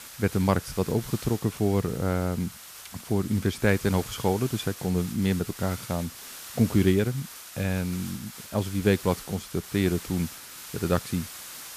werd de markt wat opgetrokken voor... Uh, Voor universiteiten en hogescholen. Dus zij konden meer met elkaar gaan concurreren. En Elsevier Weekblad constateerde toen de redactie